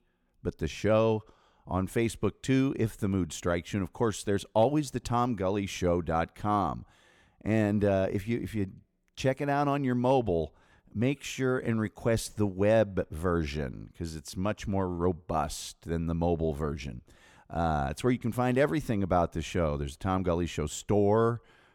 but the show on facebook too if the mood strikes you and of course there's always the tom gully and uh, if, you, if you check it out on your mobile make sure and request the web version because it's much more robust than the mobile version uh, it's where you can find everything about the show there's the tom gully show store